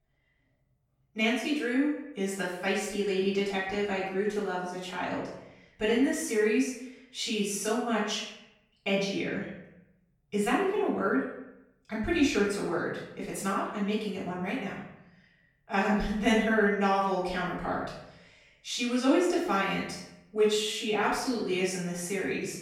Nancy Drew is the feisty lady detective I grew to love as a child, but in this series, she's so much edgier. Is that even a word? i'm pretty sure it's a word if it's not i'm making it one right now um, then her novel counterpart she was always defiant which she absolutely is in this series